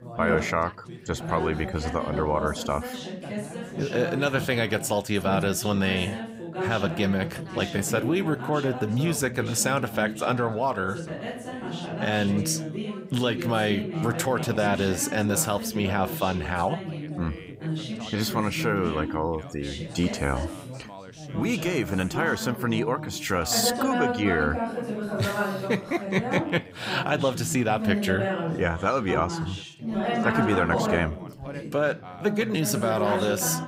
bioshock just probably because of the underwater stuff another thing i get salty about is when they have a gimmick like they said we recorded the music and the sound effects underwater and like my retort to that is and this helps me have fun how i mm. just want to show like all of the detail we gave an entire symphony orchestra scuba gear. I'd love to see that picture. Yeah, that would be awesome. That could be their next game. But the good news about all this